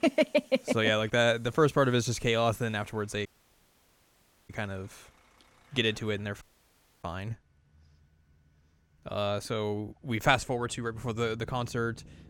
so, yeah, like that. The first part of it's just chaos. and Then afterwards, they kind of get into it and they're fine. Uh, so, we fast forward to right before the the concert.